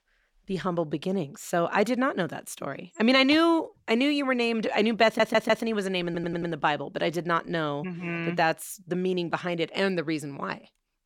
the humble beginnings so i did not know that story i mean i knew i knew you were named i knew bethany was a name in the bible but i did not know mm-hmm. that that's the meaning behind it and the reason why